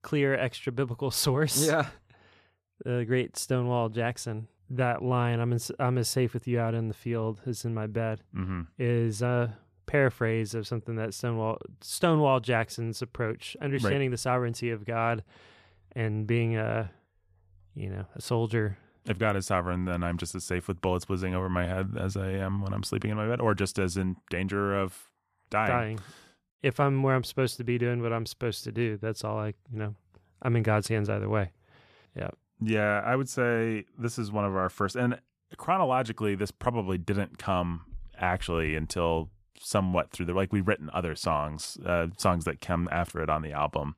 clear extra biblical source. Yeah, the great Stonewall Jackson. That line, "I'm as, I'm as safe with you out in the field as in my bed," mm-hmm. is uh paraphrase of something that Stonewall, Stonewall Jackson's approach understanding right. the sovereignty of God and being a you know a soldier if God is sovereign then I'm just as safe with bullets whizzing over my head as I am when I'm sleeping in my bed or just as in danger of dying. dying if I'm where I'm supposed to be doing what I'm supposed to do that's all I you know I'm in God's hands either way yeah yeah I would say this is one of our first and chronologically this probably didn't come actually until Somewhat through the like we've written other songs, uh, songs that come after it on the album